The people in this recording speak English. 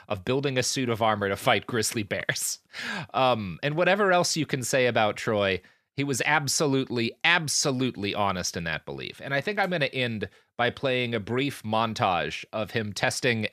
of building a suit of armor to fight grizzly bears, um, and whatever else you can say about Troy, he was absolutely, absolutely honest in that belief. And I think I'm going to end by playing a brief montage of him testing